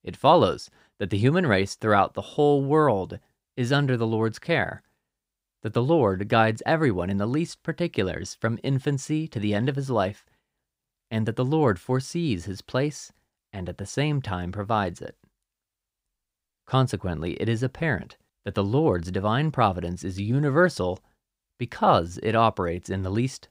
it follows that the human race throughout the whole world is under the Lord's care. That the Lord guides everyone in the least particulars from infancy to the end of his life, and that the Lord foresees his place and at the same time provides it. Consequently, it is apparent that the Lord's divine providence is universal because it operates in the least